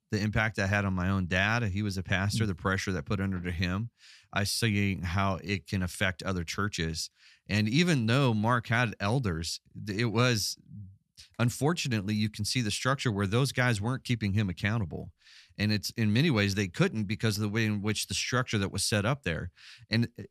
the impact that had on my own dad. He was a pastor, the pressure that put under to him. I see how it can affect other churches. and even though Mark had elders, it was unfortunately you can see the structure where those guys weren't keeping him accountable and it's in many ways they couldn't because of the way in which the structure that was set up there and